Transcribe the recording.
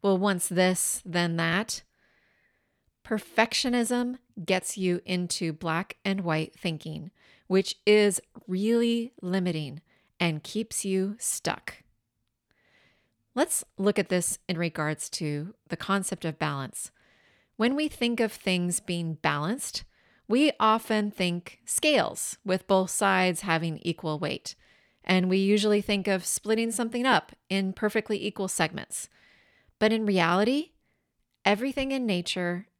well, once this, then that. Perfectionism gets you into black and white thinking, which is really limiting and keeps you stuck. Let's look at this in regards to the concept of balance. When we think of things being balanced, we often think scales with both sides having equal weight. And we usually think of splitting something up in perfectly equal segments. But in reality, Everything in nature,